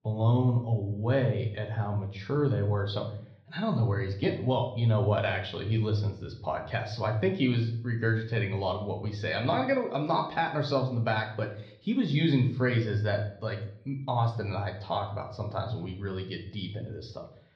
blown away at how mature they were. So. And I don't know where he's getting. It. Well, you know what? Actually, he listens to this podcast, so I think he was regurgitating a lot of what we say. I'm not gonna. I'm not patting ourselves in the back, but he was using phrases that like Austin and I talk about sometimes when we really get deep into this stuff.